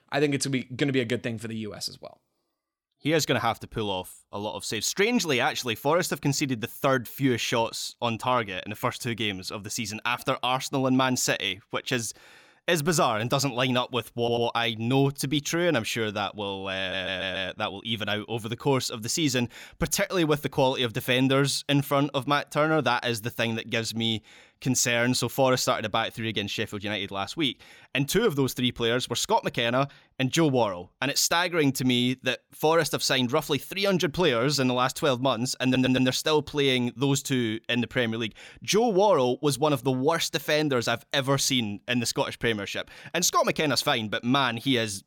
I think it's going to, be, going to be a good thing for the U.S. as well. He is going to have to pull off a lot of saves. Strangely, actually, Forrest have conceded the third fewest shots on target in the first two games of the season after Arsenal and Man City, which is is bizarre and doesn't line up with what I know to be true and I'm sure that will uh, that will even out over the course of the season particularly with the quality of defenders in front of Matt Turner that is the thing that gives me concern So Forrest started a back three against Sheffield United last week, and two of those three players were Scott McKenna and Joe Warrell. And it's staggering to me that Forrest have signed roughly 300 players in the last 12 months, and they're still playing those two in the Premier League. Joe Warrell was one of the worst defenders I've ever seen in the Scottish Premiership, and Scott McKenna's fine, but man, he is